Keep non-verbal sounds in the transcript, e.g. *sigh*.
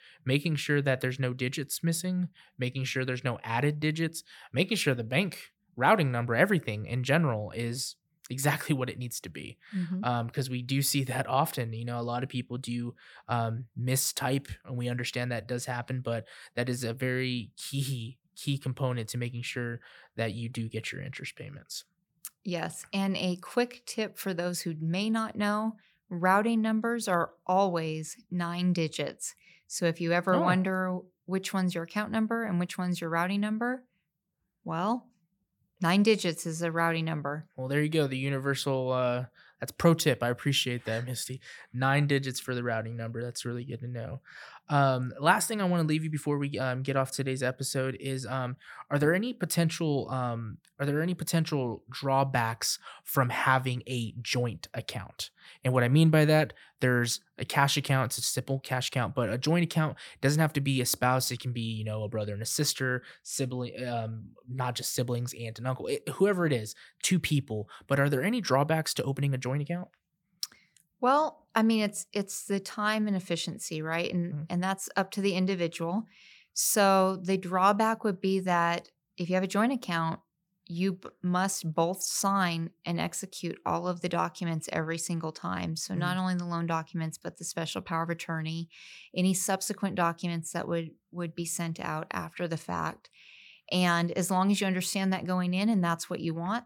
making sure that there's no digits missing, making sure there's no added digits, making sure the bank routing number, everything in general is exactly what it needs to be. Mm -hmm. Um, Because we do see that often. You know, a lot of people do um, mistype, and we understand that does happen, but that is a very key. Key component to making sure that you do get your interest payments. Yes. And a quick tip for those who may not know routing numbers are always nine digits. So if you ever oh. wonder which one's your account number and which one's your routing number, well, nine digits is a routing number. Well, there you go. The universal, uh, that's pro tip. I appreciate that, Misty. *laughs* nine digits for the routing number. That's really good to know um last thing i want to leave you before we um, get off today's episode is um are there any potential um are there any potential drawbacks from having a joint account and what i mean by that there's a cash account it's a simple cash account but a joint account doesn't have to be a spouse it can be you know a brother and a sister sibling um not just siblings aunt and uncle it, whoever it is two people but are there any drawbacks to opening a joint account well, I mean it's it's the time and efficiency, right? And mm-hmm. and that's up to the individual. So, the drawback would be that if you have a joint account, you b- must both sign and execute all of the documents every single time. So, mm-hmm. not only the loan documents, but the special power of attorney, any subsequent documents that would would be sent out after the fact. And as long as you understand that going in and that's what you